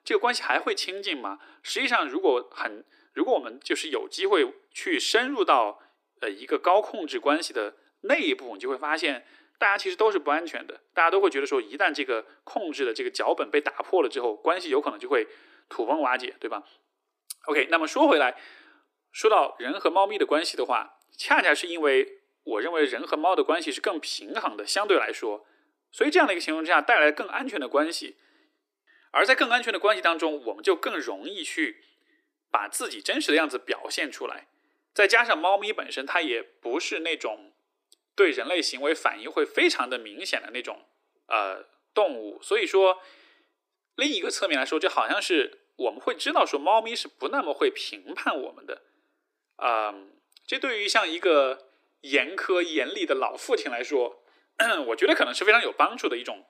这个关系还会亲近吗？实际上，如果很，如果我们就是有机会去深入到呃一个高控制关系的内部，你就会发现，大家其实都是不安全的，大家都会觉得说，一旦这个控制的这个脚本被打破了之后，关系有可能就会土崩瓦解，对吧？OK，那么说回来，说到人和猫咪的关系的话，恰恰是因为。我认为人和猫的关系是更平衡的，相对来说，所以这样的一个形容之下带来更安全的关系，而在更安全的关系当中，我们就更容易去把自己真实的样子表现出来，再加上猫咪本身它也不是那种对人类行为反应会非常的明显的那种呃动物，所以说另一个侧面来说，就好像是我们会知道说猫咪是不那么会评判我们的，嗯，这对于像一个。严苛严厉的老父亲来说，我觉得可能是非常有帮助的一种